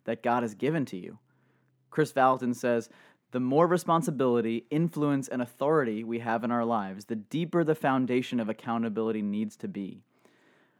that god has given to you chris valton says the more responsibility influence and authority we have in our lives the deeper the foundation of accountability needs to be